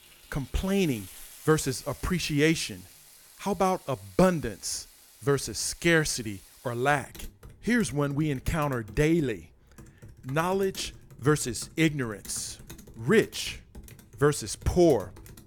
Complaining versus appreciation. How about abundance versus scarcity or lack? Here's one we encounter daily knowledge versus ignorance. Rich versus poor?